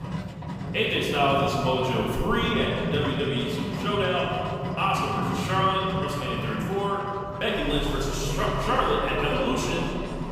AJ Styles and Samoa Joe 3 at WWE Super Showdown, Oscar versus Charlotte, WrestleMania 34, Becky Lynch versus Charlotte at Evolution,